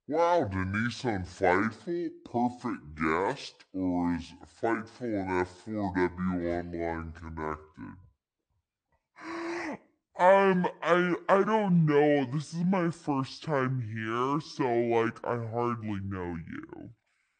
Wow, Denise on Fightful, perfect guest, or is Fightful and F4W online connected? I'm, i I don't know. This is my first time here, so like I hardly know you,